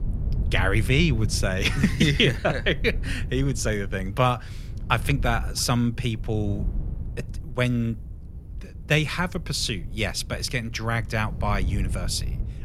gary v would say yeah. you know, he would say the thing but i think that some people when they have a pursuit yes but it's getting dragged out by university